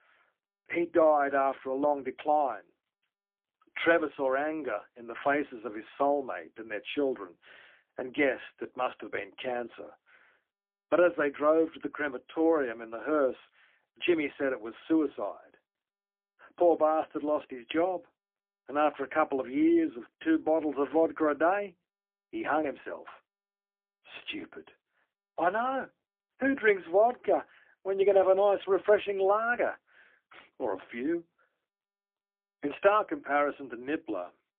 He died after a long decline. Trevor saw anger in the faces of his soulmate and their children and guessed it must have been cancer. But as they drove to the crematorium in the hearse, Jimmy said it was suicide. Poor bastard lost his job, and after a couple of years of two bottles of vodka a day, he hung himself. "stupid." "i know. who drinks vodka when you're going have a nice refreshing lager?" "or a few." in stark comparison to nibbler,